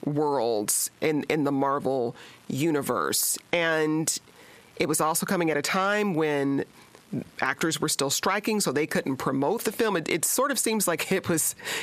worlds in, in the Marvel universe. And it was also coming at a time when actors were still striking, so they couldn't promote the film. It, it sort of seems like it was,